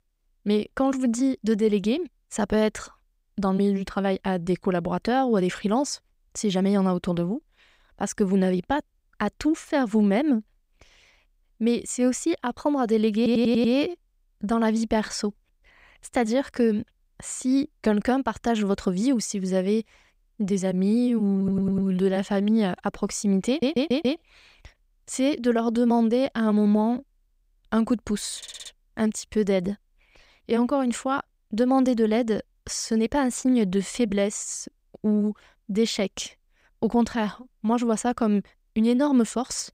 Mais quand je vous dis de déléguer, ça peut être dans le milieu du travail à des collaborateurs ou à des freelances, si jamais il y en a autour de vous, parce que vous n'avez pas à tout faire vous-même. Mais c'est aussi apprendre à déléguer dans la vie perso. C'est-à-dire que si quelqu'un partage votre vie ou si vous avez des amis ou de la famille à proximité, c'est de leur demander à un moment un coup de pouce, un petit peu d'aide. Et encore une fois, demander de l'aide, ce n'est pas un signe de faiblesse ou d'échec. Au contraire, moi je vois ça comme une énorme force